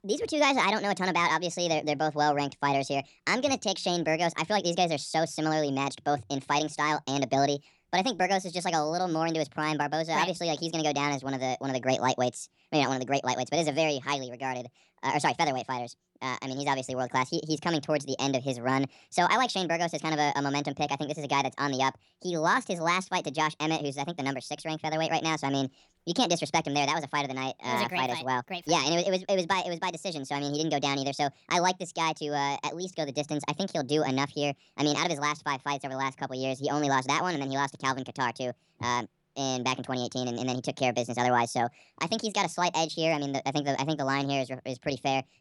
these were two guys that I don't know a ton about. Obviously, they're they're both well-ranked fighters here. I'm gonna take Shane Burgos. I feel like these guys are so similarly matched, both in fighting style and ability. But I think Burgos is just like a little more into his prime. Barboza, right. obviously, like he's gonna go down as one of the one of the great lightweights. Maybe not one of the great lightweights, but is a very highly regarded, uh, or sorry, featherweight fighters. Uh, I mean, he's obviously world class. He he's coming towards the end of his run. So I like Shane Burgos as kind of a, a momentum pick. I think this is a guy that's on the up. He lost his last fight to Josh Emmett, who's I think the number six ranked featherweight right now. So I mean, you can't disrespect him there. That was a fight of the night. Uh, it was a great fight, fight, fight as well. Great fight. Yeah, and it was it was it was by it was by decision. So I mean, he didn't go down either. So I like this guy to uh, at least go the distance. I think he'll do enough here. I mean, out of his last five fights over the last couple of years, he only lost that one, and then he lost to Calvin Qatar too, uh, in back in 2018, and, and then he took care of business otherwise. So. I think he's got a slight edge here. I mean, the I think the I think the line here is is pretty fair.